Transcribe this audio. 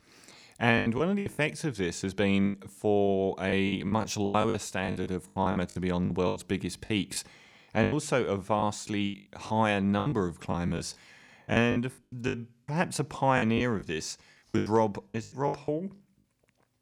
And one of the effects of this has been for a much lower standard of climber to be on the world's biggest peaks, and also a vastly higher number of climbers. And the perhaps a pioneer of this was Rob. Is it Rob Hall?